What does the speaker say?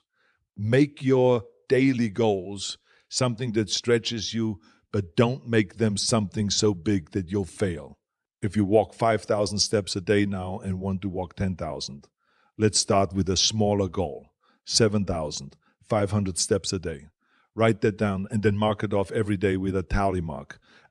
Make your daily goals something that stretches you, but don't make them something so big that you'll fail. If you walk 5,000 steps a day now and want to walk 10,000, let's start with a smaller goal 7,000. 500 steps a day. Write that down and then mark it off every day with a tally mark.